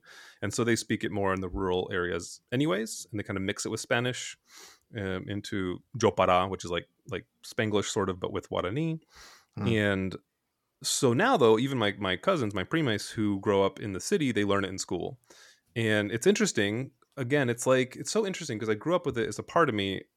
and so they speak it more in the rural areas anyways, and they kind of mix it with Spanish um, into Jopara, which is like like Spanglish sort of but with guarani. Huh. And so now though, even my my cousins, my primates who grow up in the city, they learn it in school. And it's interesting, again, it's like it's so interesting because I grew up with it, as a part of me.